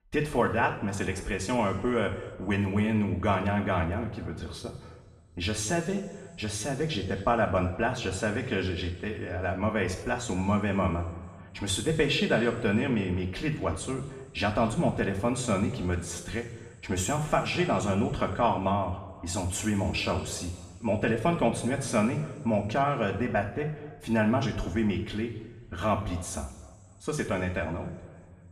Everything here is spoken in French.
tit for that », mais c'est l'expression un peu euh, win win ou gagnant gagnant qui veut dire ça. Je savais, je savais que j'étais pas à la bonne place, je savais que j'étais à la mauvaise place au mauvais moment. Je me suis dépêché d'aller obtenir mes, mes clés de voiture. J'ai entendu mon téléphone sonner qui me distrait. Je me suis enfargé dans un autre corps mort. Ils ont tué mon chat aussi. Mon téléphone continuait de sonner, mon cœur débattait. Finalement, j'ai trouvé mes clés remplies de sang. Ça, c'est un internaute.